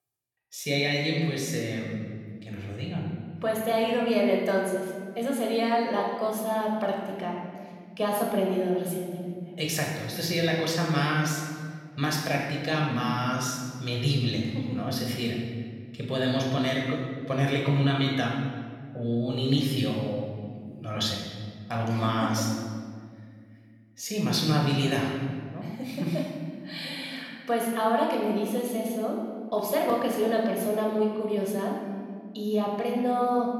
si hay alguien, pues eh, que nos lo diga, ¿no? Pues te ha ido bien, entonces. Esa sería la cosa práctica que has aprendido recientemente. Exacto. Esto sería la cosa más, más práctica, más medible, ¿no? Es decir, que podemos poner, ponerle como una meta o un inicio, o, no lo sé, algo más. Sí, más una habilidad, ¿no? pues ahora que me dices eso, observo que soy una persona muy curiosa y aprendo